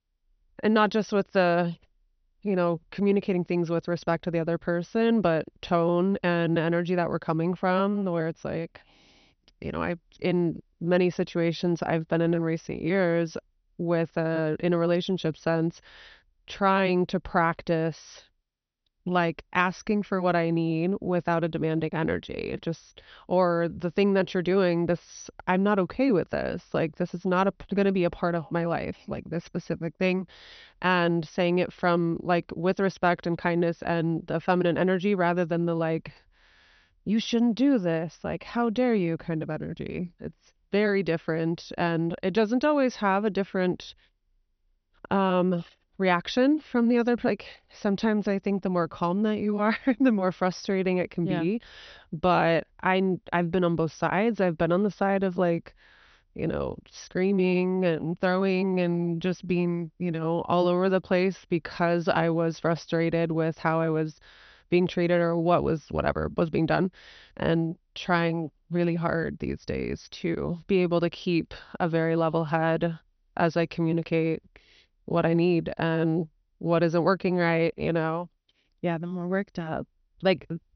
and not just with the, you know, communicating things with respect to the other person, but tone and energy that we're coming from. Where it's like, you know, I in many situations I've been in in recent years, with a in a relationship sense, trying to practice. Like asking for what I need without a demanding energy, it just or the thing that you're doing, this I'm not okay with this, like, this is not going to be a part of my life, like, this specific thing, and saying it from like with respect and kindness and the feminine energy rather than the like, you shouldn't do this, like, how dare you kind of energy. It's very different, and it doesn't always have a different, um. Reaction from the other, like sometimes I think the more calm that you are, the more frustrating it can yeah. be. But I, I've been on both sides. I've been on the side of like, you know, screaming and throwing and just being, you know, all over the place because I was frustrated with how I was being treated or what was, whatever was being done. And trying really hard these days to be able to keep a very level head as I communicate what I need and what isn't working right you know yeah the more worked up like